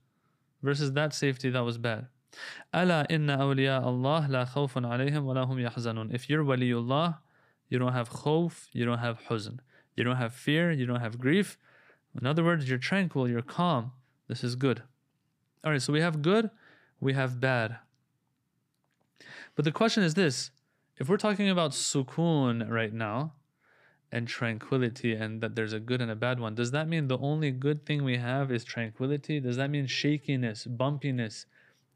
versus that safety that was bad ألا إن أولياء الله لا خوف عليهم ولا هم يحزنون If you're ولي الله you don't have خوف you don't have حزن you don't have fear you don't have grief In other words, you're tranquil, you're calm. This is good. All right, so we have good, we have bad. But the question is this, if we're talking about sukun right now, and tranquility, and that there's a good and a bad one, does that mean the only good thing we have is tranquility? Does that mean shakiness, bumpiness,